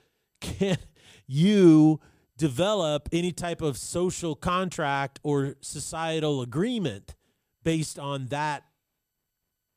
can you develop any type of social contract or societal agreement based on that